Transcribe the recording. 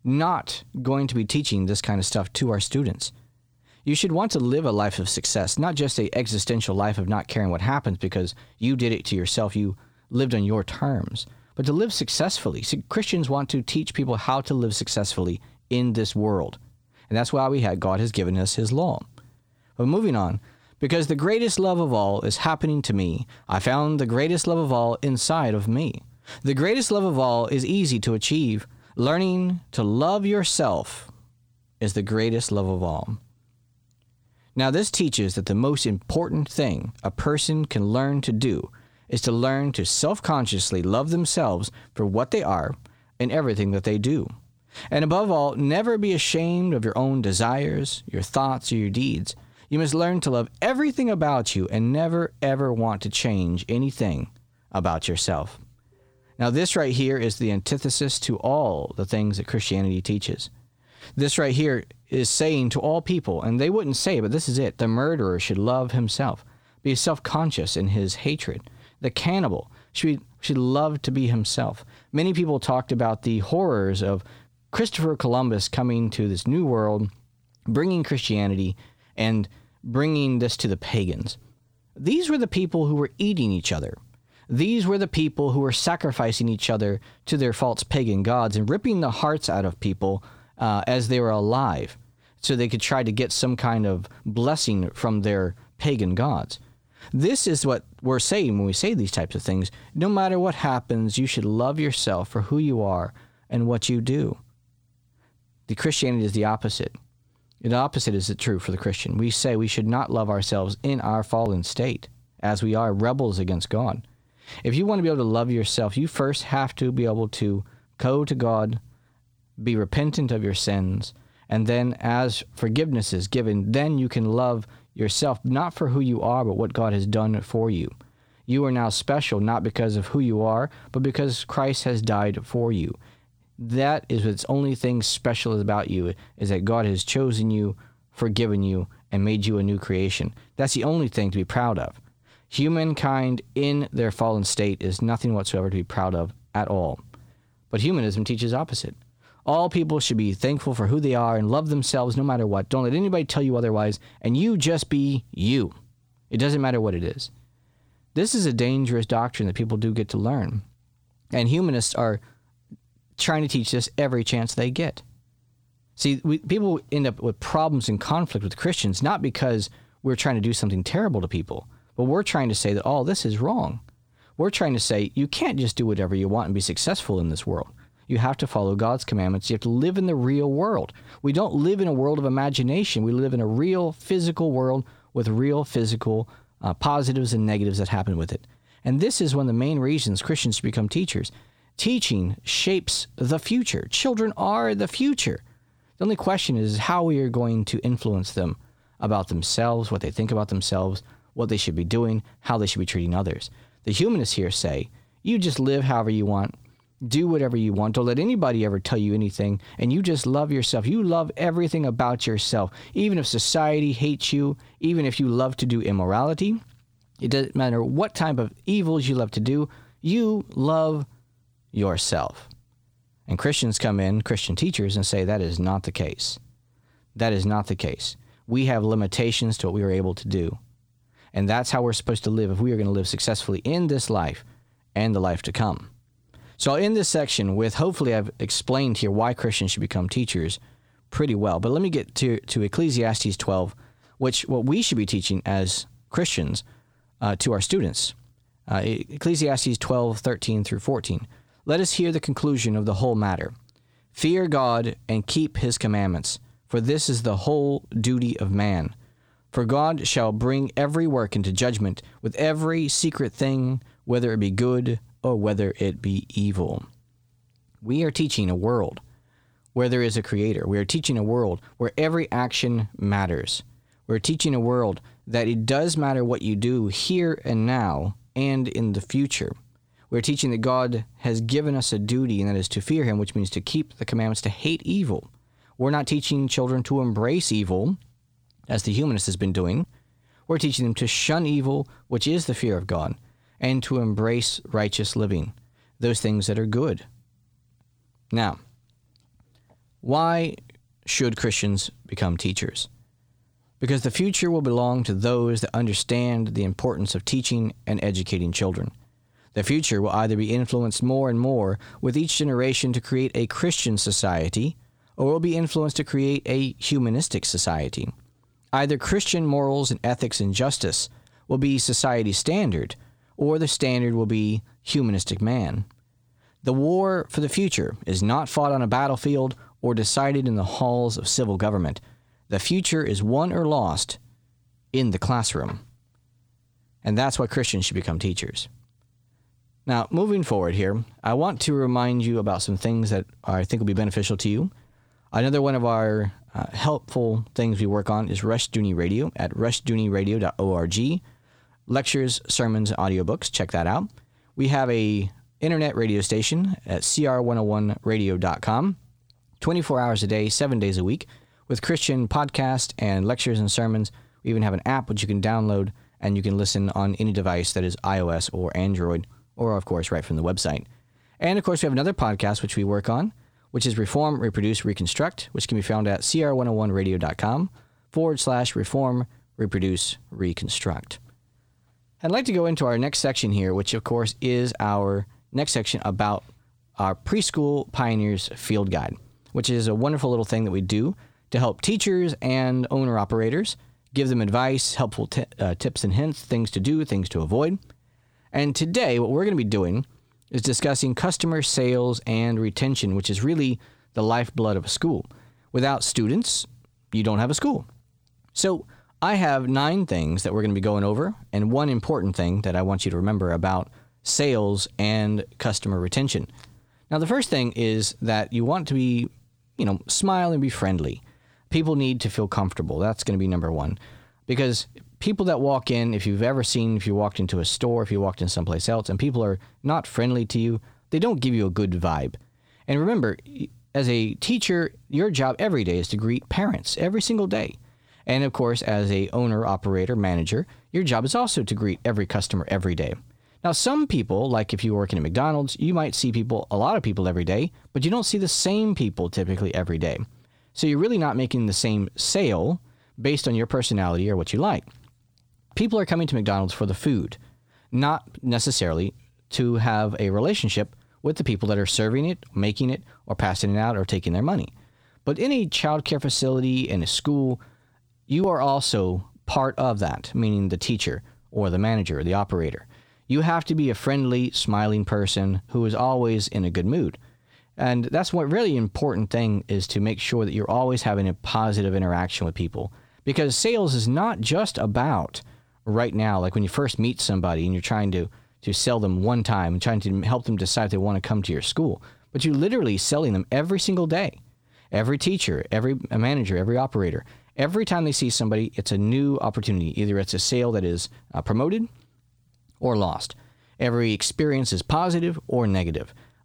not going to be teaching this kind of stuff to our students. you should want to live a life of success not just a existential life of not caring what happens because you did it to yourself you lived on your terms but to live successfully see christians want to teach people how to live successfully in this world. And that's why we had God has given us His law. But moving on, because the greatest love of all is happening to me, I found the greatest love of all inside of me. The greatest love of all is easy to achieve. Learning to love yourself is the greatest love of all. Now this teaches that the most important thing a person can learn to do is to learn to self-consciously love themselves for what they are and everything that they do and above all never be ashamed of your own desires your thoughts or your deeds you must learn to love everything about you and never ever want to change anything about yourself now this right here is the antithesis to all the things that christianity teaches this right here is saying to all people and they wouldn't say but this is it the murderer should love himself be self-conscious in his hatred the cannibal should should love to be himself many people talked about the horrors of Christopher Columbus coming to this new world, bringing Christianity and bringing this to the pagans. These were the people who were eating each other. These were the people who were sacrificing each other to their false pagan gods and ripping the hearts out of people uh, as they were alive so they could try to get some kind of blessing from their pagan gods. This is what we're saying when we say these types of things. No matter what happens, you should love yourself for who you are and what you do. The Christianity is the opposite. The opposite is true for the Christian. We say we should not love ourselves in our fallen state, as we are rebels against God. If you want to be able to love yourself, you first have to be able to go to God, be repentant of your sins, and then as forgiveness is given, then you can love yourself, not for who you are, but what God has done for you. You are now special, not because of who you are, but because Christ has died for you that is what's only thing special is about you is that god has chosen you forgiven you and made you a new creation that's the only thing to be proud of humankind in their fallen state is nothing whatsoever to be proud of at all but humanism teaches opposite all people should be thankful for who they are and love themselves no matter what don't let anybody tell you otherwise and you just be you it doesn't matter what it is this is a dangerous doctrine that people do get to learn and humanists are Trying to teach this every chance they get. See, we, people end up with problems and conflict with Christians, not because we're trying to do something terrible to people, but we're trying to say that all oh, this is wrong. We're trying to say you can't just do whatever you want and be successful in this world. You have to follow God's commandments, you have to live in the real world. We don't live in a world of imagination, we live in a real physical world with real physical uh, positives and negatives that happen with it. And this is one of the main reasons Christians become teachers teaching shapes the future children are the future the only question is how we are going to influence them about themselves what they think about themselves what they should be doing how they should be treating others the humanists here say you just live however you want do whatever you want don't let anybody ever tell you anything and you just love yourself you love everything about yourself even if society hates you even if you love to do immorality it doesn't matter what type of evils you love to do you love Yourself, and Christians come in Christian teachers and say that is not the case. That is not the case. We have limitations to what we are able to do, and that's how we're supposed to live if we are going to live successfully in this life and the life to come. So I'll end this section with hopefully I've explained here why Christians should become teachers pretty well. But let me get to to Ecclesiastes twelve, which what we should be teaching as Christians uh, to our students. Uh, Ecclesiastes twelve thirteen through fourteen. Let us hear the conclusion of the whole matter. Fear God and keep his commandments, for this is the whole duty of man. For God shall bring every work into judgment with every secret thing, whether it be good or whether it be evil. We are teaching a world where there is a creator. We are teaching a world where every action matters. We are teaching a world that it does matter what you do here and now and in the future. We are teaching that God. Has given us a duty, and that is to fear Him, which means to keep the commandments, to hate evil. We're not teaching children to embrace evil, as the humanist has been doing. We're teaching them to shun evil, which is the fear of God, and to embrace righteous living, those things that are good. Now, why should Christians become teachers? Because the future will belong to those that understand the importance of teaching and educating children. The future will either be influenced more and more with each generation to create a Christian society, or will be influenced to create a humanistic society. Either Christian morals and ethics and justice will be society's standard, or the standard will be humanistic man. The war for the future is not fought on a battlefield or decided in the halls of civil government. The future is won or lost in the classroom. And that's why Christians should become teachers. Now moving forward here, I want to remind you about some things that I think will be beneficial to you. Another one of our uh, helpful things we work on is Rush Dooney radio at rushdooneyradio.org. Lectures, sermons, audiobooks, check that out. We have an internet radio station at cr101radio.com. 24 hours a day, seven days a week. with Christian podcasts and lectures and sermons, we even have an app which you can download and you can listen on any device that is iOS or Android. Or, of course, right from the website. And of course, we have another podcast which we work on, which is Reform, Reproduce, Reconstruct, which can be found at cr101radio.com forward slash reform, reproduce, reconstruct. I'd like to go into our next section here, which, of course, is our next section about our preschool pioneers field guide, which is a wonderful little thing that we do to help teachers and owner operators give them advice, helpful t- uh, tips, and hints, things to do, things to avoid. And today, what we're going to be doing is discussing customer sales and retention, which is really the lifeblood of a school. Without students, you don't have a school. So, I have nine things that we're going to be going over, and one important thing that I want you to remember about sales and customer retention. Now, the first thing is that you want to be, you know, smile and be friendly. People need to feel comfortable. That's going to be number one. Because people that walk in if you've ever seen if you walked into a store if you walked in someplace else and people are not friendly to you they don't give you a good vibe and remember as a teacher your job every day is to greet parents every single day and of course as a owner operator manager your job is also to greet every customer every day now some people like if you work in a McDonald's you might see people a lot of people every day but you don't see the same people typically every day so you're really not making the same sale based on your personality or what you like People are coming to McDonald's for the food, not necessarily to have a relationship with the people that are serving it, making it, or passing it out, or taking their money. But in a childcare facility in a school, you are also part of that. Meaning the teacher or the manager or the operator, you have to be a friendly, smiling person who is always in a good mood. And that's what really important thing is to make sure that you're always having a positive interaction with people because sales is not just about Right now, like when you first meet somebody and you're trying to, to sell them one time and trying to help them decide if they want to come to your school, but you're literally selling them every single day. Every teacher, every manager, every operator, every time they see somebody, it's a new opportunity. Either it's a sale that is promoted or lost. Every experience is positive or negative,